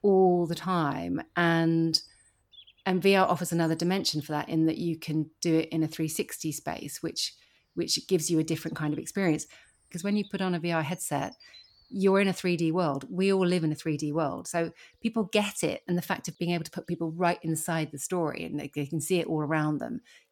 all the time and and vr offers another dimension for that in that you can do it in a 360 space which which gives you a different kind of experience because when you put on a vr headset you're in a 3D world. We all live in a 3D world. So people get it. And the fact of being able to put people right inside the story and they can see it all around them